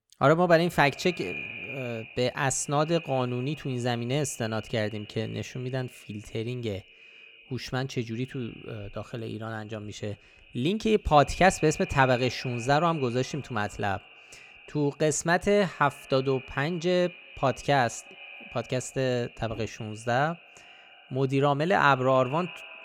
آره ما برای این فکت به اسناد قانونی تو این زمینه استناد کردیم که نشون میدن فیلترینگ هوشمند چه تو داخل ایران انجام میشه لینک یه پادکست به اسم طبقه 16 رو هم گذاشتیم تو مطلب تو قسمت 75 پادکست پادکست طبقه 16 مدیرعامل